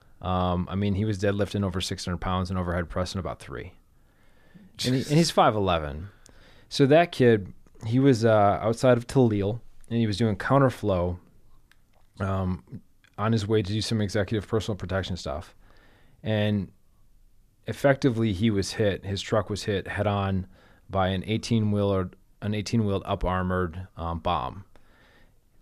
Um, I mean, he was deadlifting over 600 pounds and overhead pressing about three. And, he, and he's 5'11". So that kid, he was uh, outside of Talil, and he was doing counterflow, flow um, on his way to do some executive personal protection stuff. And effectively, he was hit, his truck was hit head-on by an 18-wheeled wheel an eighteen up-armored um, bomb.